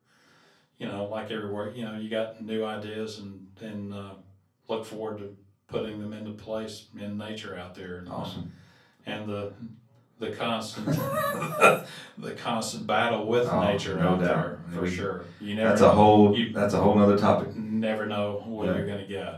you know, like everywhere, you know, you got new ideas and, and uh look forward to putting them into place in nature out there and awesome. Uh, and the the constant, the constant battle with oh, nature no out doubt. there, for we, sure. You never, thats a whole, you that's a whole other topic. Never know what yep. you're going to